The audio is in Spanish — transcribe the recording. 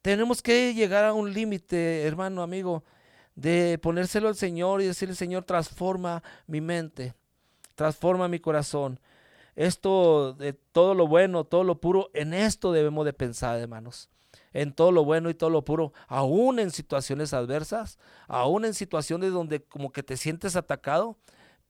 tenemos que llegar a un límite, hermano, amigo. De ponérselo al Señor y decirle, Señor, transforma mi mente, transforma mi corazón. Esto de todo lo bueno, todo lo puro, en esto debemos de pensar, hermanos. En todo lo bueno y todo lo puro. Aún en situaciones adversas, aún en situaciones donde como que te sientes atacado,